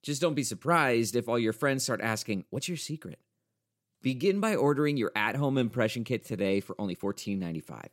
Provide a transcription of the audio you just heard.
just don't be surprised if all your friends start asking what's your secret begin by ordering your at-home impression kit today for only